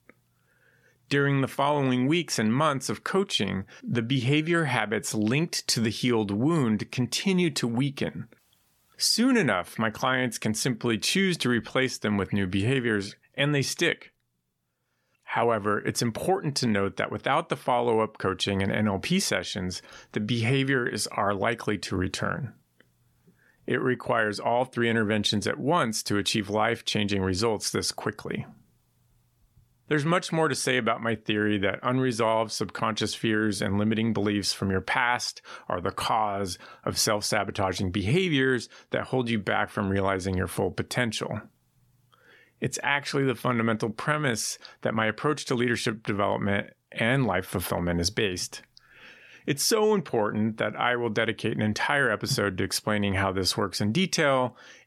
During the following weeks and months of coaching, the behavior habits linked to the healed wound continue to weaken. Soon enough, my clients can simply choose to replace them with new behaviors, and they stick. However, it's important to note that without the follow-up coaching and NLP sessions, the behaviors are likely to return. It requires all three interventions at once to achieve life-changing results this quickly. There's much more to say about my theory that unresolved subconscious fears and limiting beliefs from your past are the cause of self-sabotaging behaviors that hold you back from realizing your full potential. It's actually the fundamental premise that my approach to leadership development and life fulfillment is based. It's so important that I will dedicate an entire episode to explaining how this works in detail